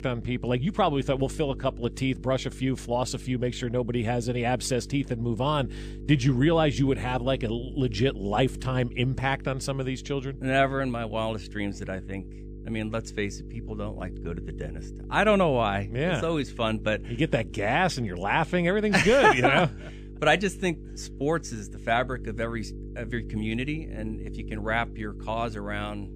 on people? Like you probably thought, we'll fill a couple of teeth, brush a few, floss a few, make sure nobody has any abscessed teeth, and move on. Did you realize you would have like a legit lifetime impact on some of these children? Never in my wildest dreams did I think. I mean, let's face it. People don't like to go to the dentist. I don't know why. Yeah. It's always fun, but you get that gas and you are laughing. Everything's good, you know. but I just think sports is the fabric of every, every community. And if you can wrap your cause around